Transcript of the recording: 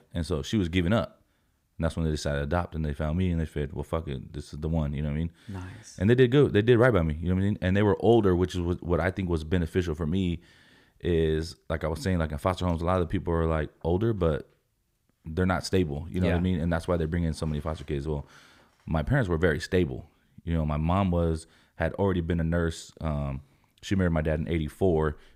And so she was giving up. And that's when they decided to adopt and they found me and they said, well, fuck it. This is the one. You know what I mean? Nice. And they did good. They did right by me. You know what I mean? And they were older, which is what I think was beneficial for me is like I was saying, like in foster homes, a lot of people are like older, but they're not stable. You know yeah. what I mean? And that's why they bring in so many foster kids. Well, my parents were very stable. You know, my mom was, had already been a nurse. um She married my dad in 84.